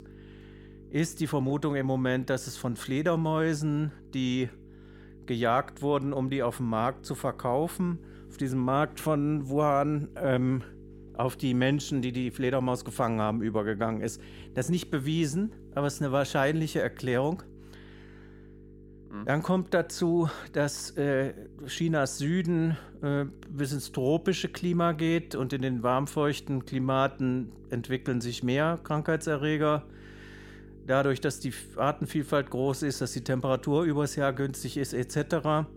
ist die Vermutung im Moment, dass es von Fledermäusen, die gejagt wurden, um die auf dem Markt zu verkaufen, auf diesem Markt von Wuhan, ähm, auf die Menschen, die die Fledermaus gefangen haben, übergegangen ist. Das ist nicht bewiesen, aber es ist eine wahrscheinliche Erklärung. Dann kommt dazu, dass äh, Chinas Süden äh, bis ins tropische Klima geht und in den warmfeuchten Klimaten entwickeln sich mehr Krankheitserreger. Dadurch, dass die Artenvielfalt groß ist, dass die Temperatur übers Jahr günstig ist etc.